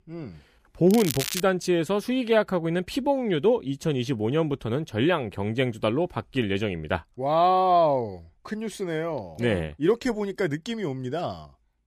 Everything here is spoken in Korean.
보훈복지단체에서 수의계약하고 있는 피복류도 2025년부터는 전량경쟁주달로 바뀔 예정입니다. 와우 큰 뉴스네요. 네, 네. 이렇게 보니까 느낌이 옵니다.